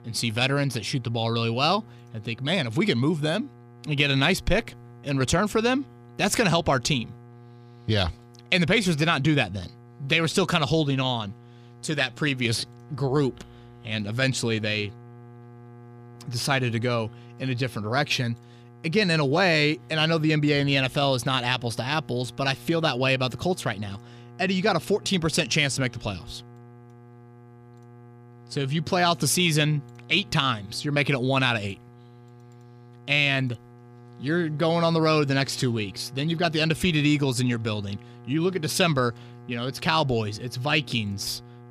and see veterans that shoot the ball really well and think, man, if we can move them and get a nice pick in return for them, that's going to help our team. Yeah. And the Pacers did not do that then. They were still kind of holding on to that previous group. And eventually they decided to go in a different direction. Again, in a way, and I know the NBA and the NFL is not apples to apples, but I feel that way about the Colts right now. Eddie, you got a 14% chance to make the playoffs. So if you play out the season eight times, you're making it one out of eight. And you're going on the road the next two weeks, then you've got the undefeated Eagles in your building. You look at December, you know, it's Cowboys, it's Vikings,